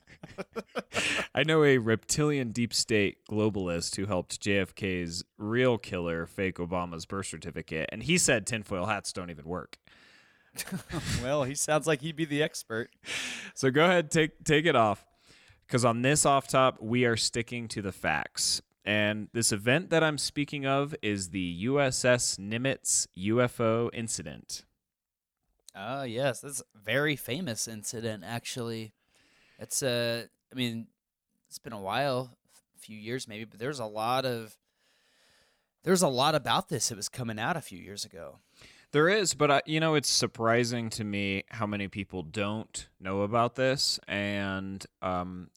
I know a reptilian deep state globalist who helped JFK's real killer fake Obama's birth certificate, and he said tinfoil hats don't even work. well, he sounds like he'd be the expert. So go ahead, take take it off because on this off top we are sticking to the facts and this event that i'm speaking of is the USS Nimitz UFO incident. Oh uh, yes, that's a very famous incident actually. It's a uh, I mean, it's been a while, a few years maybe, but there's a lot of there's a lot about this. It was coming out a few years ago. There is, but I, you know, it's surprising to me how many people don't know about this and